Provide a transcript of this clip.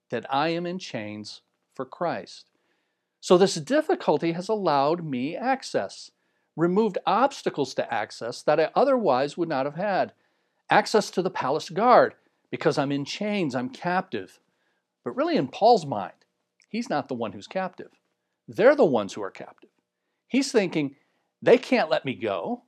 that I am in chains for Christ. So, this difficulty has allowed me access, removed obstacles to access that I otherwise would not have had. Access to the palace guard, because I'm in chains, I'm captive. But really, in Paul's mind, he's not the one who's captive. They're the ones who are captive. He's thinking they can't let me go,